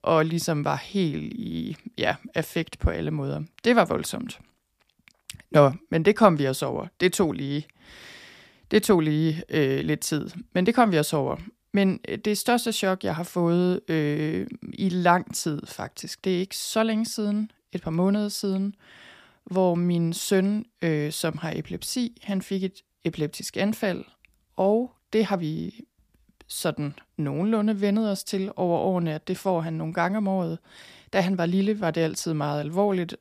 Og ligesom var helt i affekt ja, på alle måder. Det var voldsomt. Nå, men det kom vi også over. Det tog lige, det tog lige øh, lidt tid. Men det kom vi også over. Men det største chok, jeg har fået øh, i lang tid faktisk, det er ikke så længe siden, et par måneder siden, hvor min søn, øh, som har epilepsi, han fik et epileptisk anfald. Og det har vi sådan nogenlunde vendet os til over årene, at det får han nogle gange om året. Da han var lille, var det altid meget alvorligt,